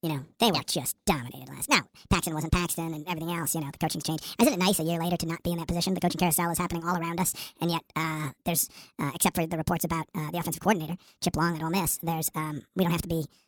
You know, they were yep. just dominated last now paxton wasn't paxton and everything else you know the coaching's changed isn't it nice a year later to not be in that position the coaching carousel is happening all around us and yet uh, there's uh, except for the reports about uh, the offensive coordinator chip long at all miss there's um, we don't have to be